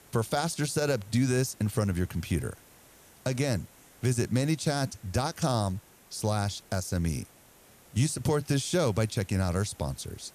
For faster setup, do this in front of your computer. Again, visit manychat.com/sme. You support this show by checking out our sponsors.